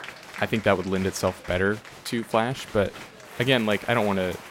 I think that would lend itself better to Flash. But again, like I don't want to,